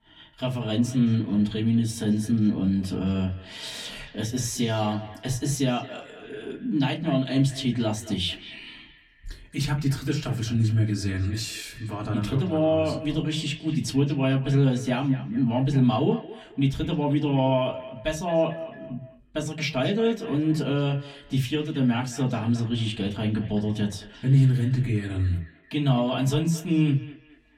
Referenzen und Reminiszenzen und äh, es ist sehr, es ist sehr äh, Nightmare on Elm Street lastig ich habe die dritte Staffel schon nicht mehr gesehen. Ich war da die dann dritte war raus. wieder richtig gut. Die zweite war ja ein bisschen sehr, war ein mau und die dritte war wieder besser, besser gestaltet. Und äh, die vierte, da merkst du, da haben sie richtig Geld reingebordert. Jetzt, wenn ich in Rente gehe, dann genau. Ansonsten